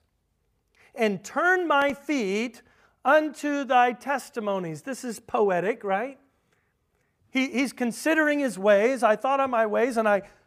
and turned my feet unto thy testimonies." This is poetic, right? He, he's considering his ways. I thought on my ways and I